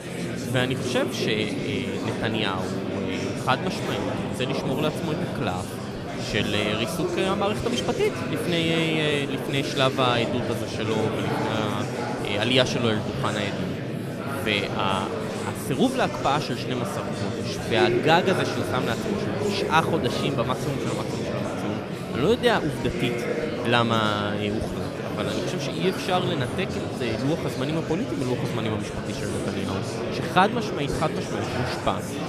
ואני חושב שנתניהו, חד משמעית, רוצה לשמור לעצמו את הקלף של ריסוק המערכת המשפטית לפני, לפני שלב העדות הזה שלו ולפני העלייה שלו אל דוכן העדים. והסירוב להקפאה של 12 חודש והגג הזה שהוא שם לעצמו, של תשעה חודשים במקסימום של המקסימום של המקסימום, אני לא יודע עובדתית. למה אה, הוחלט, אבל אני חושב שאי אפשר לנתק את לוח הזמנים הפוליטי מלוח הזמנים המשפטי של נתניהו, שחד משמעית, חד משמעית, מושפע